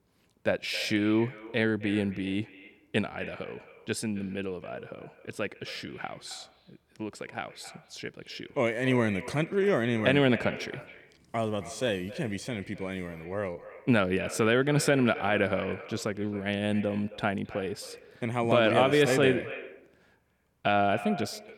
that shoe Airbnb in Idaho. Just in the middle of Idaho, it's like a shoe house. It looks like a house. It's shaped like a shoe. Oh, anywhere in the country or anywhere anywhere in the country. I was about to say you can't be sending people anywhere in the world. No, yeah. So they were going to send them to Idaho, just like a random tiny place. And how long? But obviously, to stay there? Uh, I think just